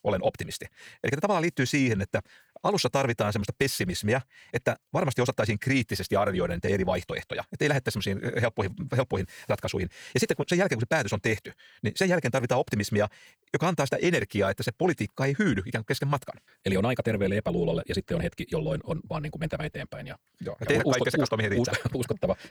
olen optimisti. Eli tämä tavallaan liittyy siihen, että alussa tarvitaan semmoista pessimismiä, että Varmasti osattaisiin kriittisesti arvioida niitä eri vaihtoehtoja, ettei ei lähdettäisi semmoisiin helppoihin, helppoihin ratkaisuihin. Ja sitten kun sen jälkeen, kun se päätös on tehty, niin sen jälkeen tarvitaan optimismia, joka antaa sitä energiaa, että se politiikka ei hyydy ikään kuin kesken matkan. Eli on aika terveelle epäluulolle ja sitten on hetki, jolloin on vaan niin kuin mentävä eteenpäin ja... Joo. Ja ja teidän usk- kaikkea se kasko, mihin usk- Uskottava